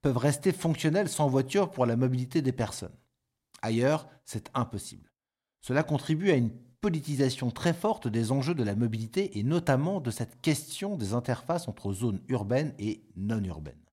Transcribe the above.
peuvent rester fonctionnels sans voiture pour la mobilité des personnes. Ailleurs, c'est impossible. Cela contribue à une politisation très forte des enjeux de la mobilité et notamment de cette question des interfaces entre zones urbaines et non urbaines.